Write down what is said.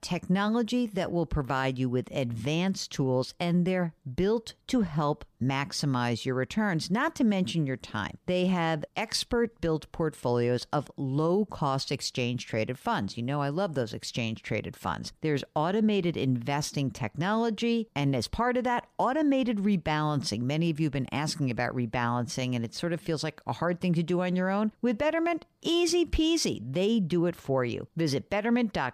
technology that will provide you with advanced tools, and they're built to help maximize your returns, not to mention your time. They have expert-built portfolios of low-cost exchange-traded funds. You know, I love those exchange-traded funds. There's automated investing technology, and as part of that, automated rebalancing. Many of you have been asking about rebalancing, and it sort of feels like a hard thing to do on your own. With Betterment, easy peasy. They do it for you. Visit